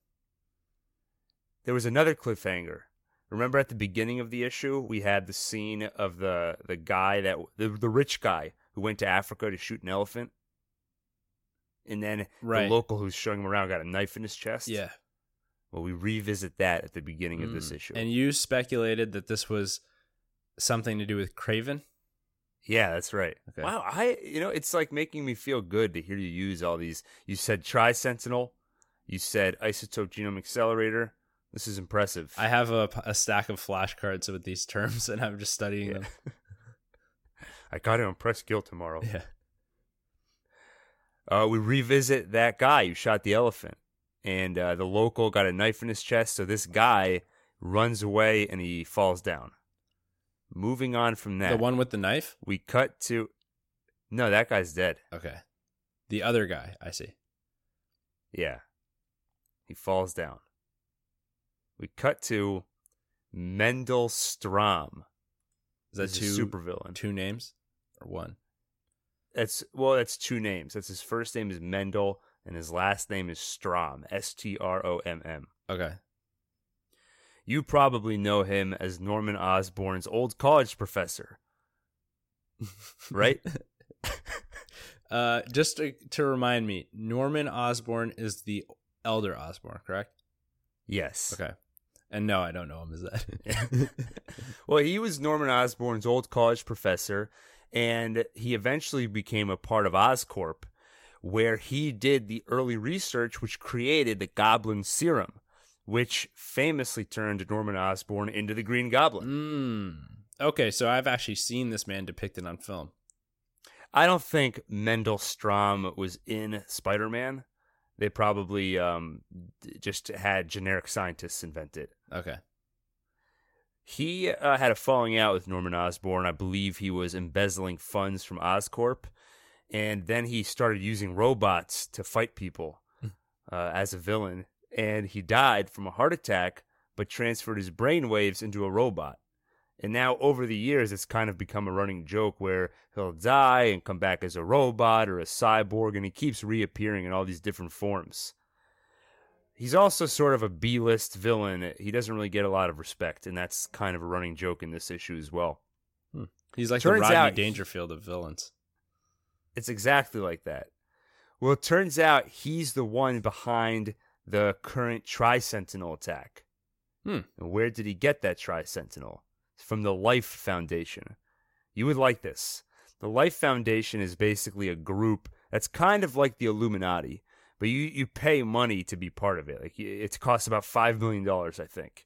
there was another cliffhanger remember at the beginning of the issue we had the scene of the, the guy that the, the rich guy who went to africa to shoot an elephant and then right. the local who's showing him around got a knife in his chest yeah well we revisit that at the beginning mm. of this issue and you speculated that this was something to do with craven yeah, that's right. Okay. Wow. I You know, it's like making me feel good to hear you use all these. You said tri sentinel, you said isotope genome accelerator. This is impressive. I have a, a stack of flashcards with these terms and I'm just studying yeah. them. I got it on press guilt tomorrow. Yeah. Uh, we revisit that guy who shot the elephant, and uh, the local got a knife in his chest. So this guy runs away and he falls down. Moving on from that the one with the knife? We cut to No, that guy's dead. Okay. The other guy, I see. Yeah. He falls down. We cut to Mendel Strom. Is that two a super Two names or one? That's well, that's two names. That's his first name is Mendel, and his last name is Strom. S T R O M M. Okay. You probably know him as Norman Osborn's old college professor, right? uh, just to, to remind me, Norman Osborn is the Elder Osborn, correct? Yes. Okay. And no, I don't know him as that. yeah. Well, he was Norman Osborn's old college professor, and he eventually became a part of Oscorp, where he did the early research which created the Goblin Serum. Which famously turned Norman Osborn into the Green Goblin. Mm. Okay, so I've actually seen this man depicted on film. I don't think Mendel Strom was in Spider-Man. They probably um, just had generic scientists invent it. Okay. He uh, had a falling out with Norman Osborn. I believe he was embezzling funds from Oscorp, and then he started using robots to fight people uh, as a villain and he died from a heart attack but transferred his brain waves into a robot and now over the years it's kind of become a running joke where he'll die and come back as a robot or a cyborg and he keeps reappearing in all these different forms he's also sort of a b-list villain he doesn't really get a lot of respect and that's kind of a running joke in this issue as well hmm. he's like the rodney dangerfield of villains it's exactly like that well it turns out he's the one behind the current Tri Sentinel attack. Hmm. Where did he get that Tri Sentinel? From the Life Foundation. You would like this. The Life Foundation is basically a group that's kind of like the Illuminati, but you, you pay money to be part of it. Like It costs about $5 million, I think.